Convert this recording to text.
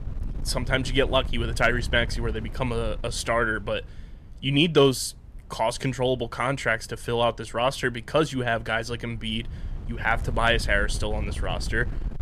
Sometimes you get lucky with a Tyrese Maxi where they become a, a starter, but you need those cost controllable contracts to fill out this roster because you have guys like Embiid, you have Tobias Harris still on this roster,